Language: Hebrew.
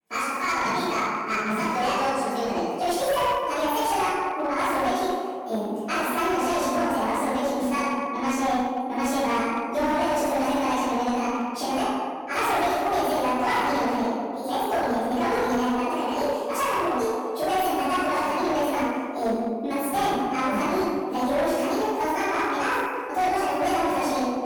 ההשקפה הרבנית, המוסד גדולי הדור שמתווים את הדרך. שבשטיסל, המייצג שלה הוא הרב סולובייצ'יק. אגב, זקן ראשי הישיבות, הרב סולובייצ'יק, נפטר ממש, ממש ביום החולף, איכשהו זה מרחף מעליי כשאני אומר את השם okay. הזה. הרב סולובייצ'יק, הוא מייצג את דעת התורה, חניני הולך להתייעץ איתו בענייני פונדקאות, בענייני ההתנהלות הכלכלית, ועכשיו אנחנו רואים שהוא בעצם הדעת תורה של חניני, הוא בעצם המצפן הרוחני והאידיאולוגי של חניני, כבר זמן רב מאז אותו אירוע שאנחנו לא ידענו בכלל